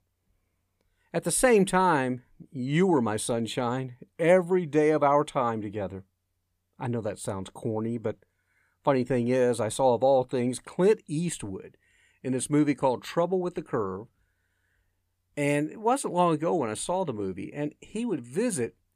at the same time you were my sunshine every day of our time together i know that sounds corny but funny thing is i saw of all things clint eastwood. In this movie called Trouble with the Curve. And it wasn't long ago when I saw the movie, and he would visit